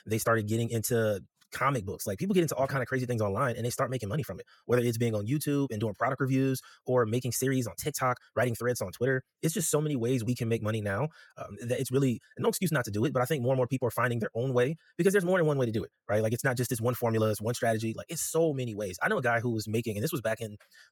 they started getting into comic books. Like people get into all kinds of crazy things online and they start making money from it, whether it's being on YouTube and doing product reviews. Or making series on TikTok, writing threads on Twitter. It's just so many ways we can make money now um, that it's really no excuse not to do it. But I think more and more people are finding their own way because there's more than one way to do it, right? Like it's not just this one formula, it's one strategy. Like it's so many ways. I know a guy who was making, and this was back in